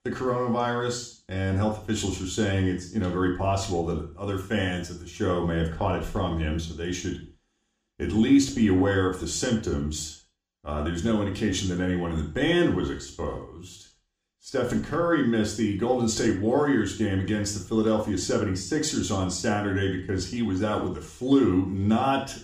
the coronavirus, and health officials are saying it's you know very possible that other fans at the show may have caught it from him. So they should at least be aware of the symptoms. Uh, there's no indication that anyone in the band was exposed. Stephen Curry missed the Golden State Warriors game against the Philadelphia 76ers on Saturday because he was out with the flu, not